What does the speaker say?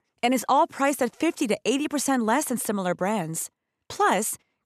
And is all priced at 50 to 80% less than similar brands. Plus,